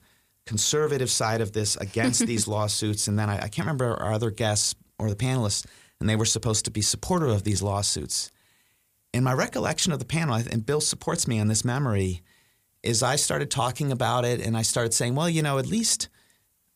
conservative side of this against these lawsuits, and then I, I can't remember our other guests or the panelists, and they were supposed to be supportive of these lawsuits. In my recollection of the panel, and Bill supports me on this memory. Is I started talking about it and I started saying, well, you know, at least